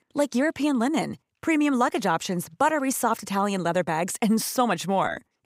like European linen, premium luggage options, buttery, soft Italian leather bags, and so much more.